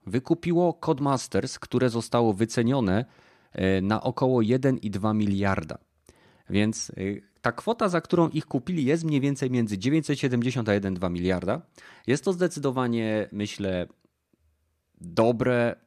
wykupiło Codemasters, które zostało wycenione na około 1,2 miliarda. Więc ta kwota, za którą ich kupili, jest mniej więcej między 970 a 1,2 miliarda. Jest to zdecydowanie myślę. Dobre